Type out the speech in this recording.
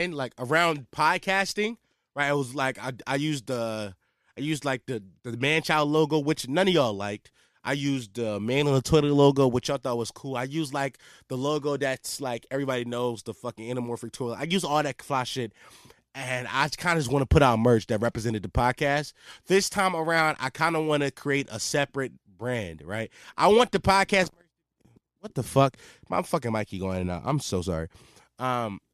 like around podcasting right it was like i, I used the uh, i used like the, the man child logo which none of y'all liked i used the man on the toilet logo which y'all thought was cool i used like the logo that's like everybody knows the fucking anamorphic toilet i used all that flash shit and i kind of just want to put out merch that represented the podcast this time around i kind of want to create a separate brand, right? I want the podcast what the fuck? My fucking Mikey going on now. I'm so sorry. Um